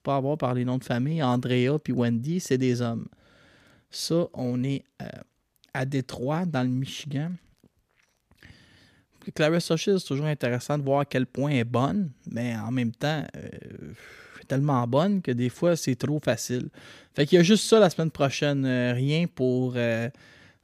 pas avoir par les noms de famille. Andréa et Wendy, c'est des hommes. Ça, on est euh, à Détroit, dans le Michigan. Clarissa c'est toujours intéressant de voir à quel point elle est bonne, mais en même temps, euh, tellement bonne que des fois, c'est trop facile. Fait Il y a juste ça la semaine prochaine. Euh, rien pour euh,